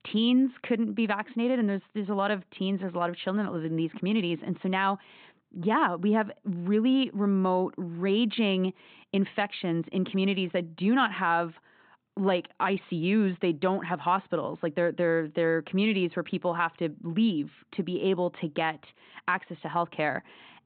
teens couldn't be vaccinated. And there's there's a lot of teens, there's a lot of children that live in these communities. And so now, yeah, we have really remote raging infections in communities that do not have. Like ICUs, they don't have hospitals. Like they're they they communities where people have to leave to be able to get access to healthcare,